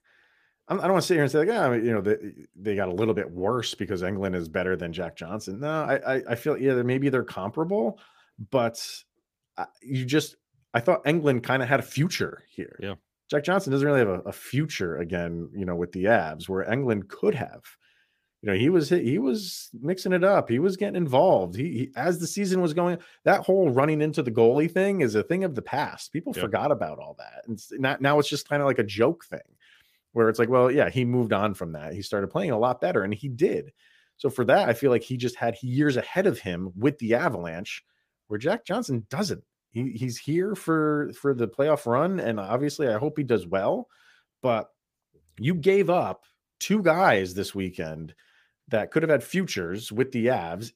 I I don't want to sit here and say like, oh, you know, they, they got a little bit worse because England is better than Jack Johnson. No, I I feel yeah, they're maybe they're comparable, but you just I thought England kind of had a future here. Yeah, Jack Johnson doesn't really have a, a future again, you know, with the ABS where England could have. You know he was hit. he was mixing it up. He was getting involved. He, he as the season was going, that whole running into the goalie thing is a thing of the past. People yep. forgot about all that, and now it's just kind of like a joke thing, where it's like, well, yeah, he moved on from that. He started playing a lot better, and he did. So for that, I feel like he just had years ahead of him with the Avalanche, where Jack Johnson doesn't. He he's here for for the playoff run, and obviously, I hope he does well. But you gave up two guys this weekend that could have had futures with the avs